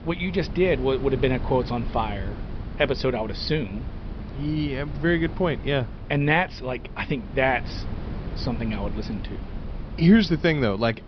what you just did would have been a quotes on fire episode, I would assume. Yeah, very good point. Yeah. And that's like, I think that's something I would listen to. Here's the thing, though. Like,